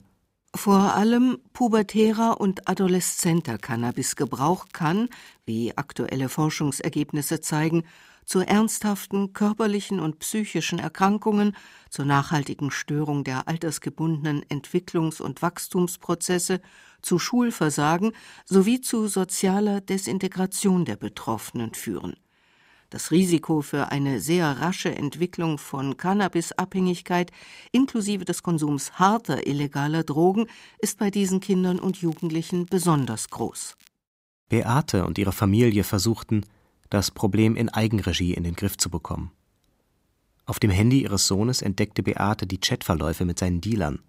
Vor allem Pubertärer und Adolescenter Cannabisgebrauch kann, wie aktuelle Forschungsergebnisse zeigen, zu ernsthaften körperlichen und psychischen Erkrankungen, zur nachhaltigen Störung der altersgebundenen Entwicklungs und Wachstumsprozesse, zu Schulversagen sowie zu sozialer Desintegration der Betroffenen führen. Das Risiko für eine sehr rasche Entwicklung von Cannabisabhängigkeit inklusive des Konsums harter illegaler Drogen ist bei diesen Kindern und Jugendlichen besonders groß. Beate und ihre Familie versuchten, das Problem in Eigenregie in den Griff zu bekommen. Auf dem Handy ihres Sohnes entdeckte Beate die Chatverläufe mit seinen Dealern.